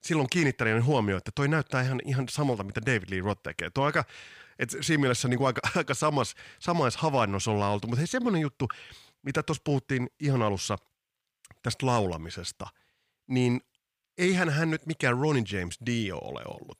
silloin kiinnittänyt huomioon, että toi näyttää ihan, ihan, samalta, mitä David Lee Roth tekee. Aika, et siinä mielessä niin kuin aika, aika, samas, ollaan oltu. Mutta hei, semmoinen juttu, mitä tuossa puhuttiin ihan alussa tästä laulamisesta, niin ei hän nyt mikään Ronnie James Dio ole